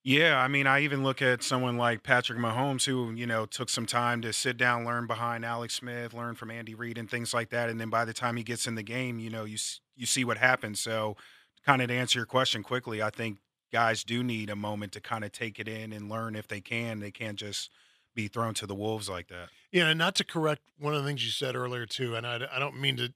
Yeah, I mean, I even look at someone like Patrick Mahomes, who, you know, took some time to sit down, learn behind Alex Smith, learn from Andy Reid, and things like that. And then by the time he gets in the game, you know, you you see what happens. So, kind of to answer your question quickly, I think guys do need a moment to kind of take it in and learn if they can. They can't just be thrown to the wolves like that. Yeah, and not to correct one of the things you said earlier, too, and I, I don't mean